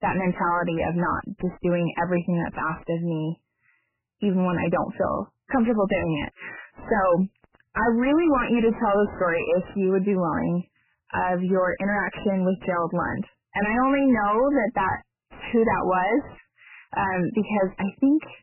that mentality of not just doing everything that's asked of me even when i don't feel comfortable doing it so i really want you to tell the story if you would be willing of your interaction with gerald lund and i only know that that's who that was um, because i think